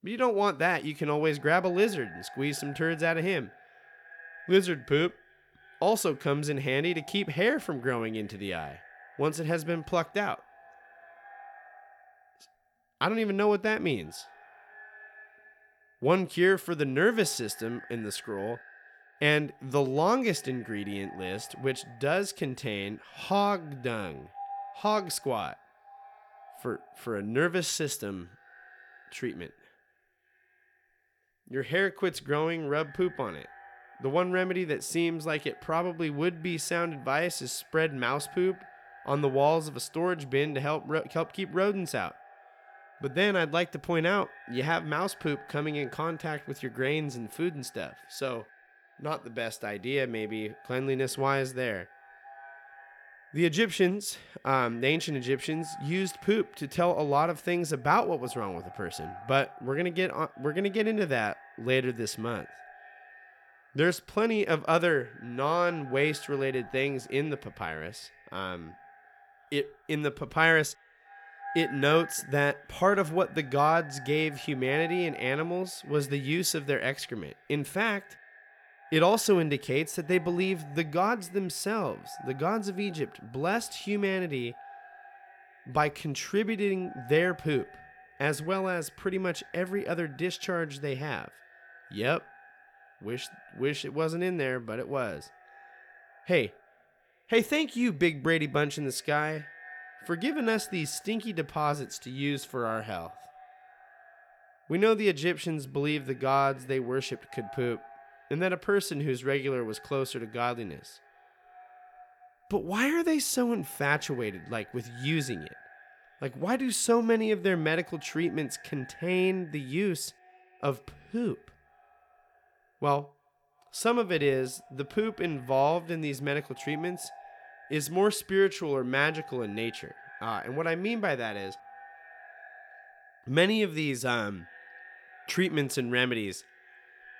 you don't want that. You can always grab a lizard and squeeze some turds out of him. Lizard poop also comes in handy to keep hair from growing into the eye once it has been plucked out. I don't even know what that means. One cure for the nervous system in the scroll and the longest ingredient list, which does contain hog dung hog squat for, for a nervous system treatment your hair quits growing rub poop on it the one remedy that seems like it probably would be sound advice is spread mouse poop on the walls of a storage bin to help help keep rodents out but then i'd like to point out you have mouse poop coming in contact with your grains and food and stuff so not the best idea maybe cleanliness wise there the egyptians um, the ancient egyptians used poop to tell a lot of things about what was wrong with a person but we're gonna get on we're gonna get into that later this month there's plenty of other non-waste related things in the papyrus um, It in the papyrus it notes that part of what the gods gave humanity and animals was the use of their excrement in fact it also indicates that they believe the gods themselves the gods of egypt blessed humanity by contributing their poop as well as pretty much every other discharge they have. yep wish, wish it wasn't in there but it was hey hey thank you big brady bunch in the sky for giving us these stinky deposits to use for our health we know the egyptians believed the gods they worshiped could poop. And that a person who's regular was closer to godliness. But why are they so infatuated, like, with using it? Like, why do so many of their medical treatments contain the use of poop? Well, some of it is, the poop involved in these medical treatments is more spiritual or magical in nature. Uh, and what I mean by that is, many of these um, treatments and remedies,